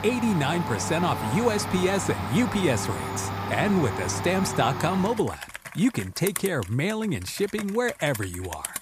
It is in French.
89% off USPS and UPS rates. And with the Stamps.com mobile app, you can take care of mailing and shipping wherever you are.